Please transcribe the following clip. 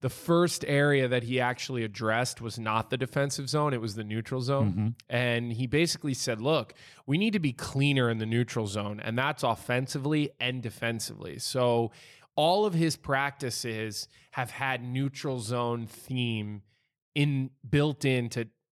the first area that he actually addressed was not the defensive zone, it was the neutral zone, mm-hmm. and he basically said, "Look, we need to be cleaner in the neutral zone and that's offensively and defensively." So, all of his practices have had neutral zone theme in built into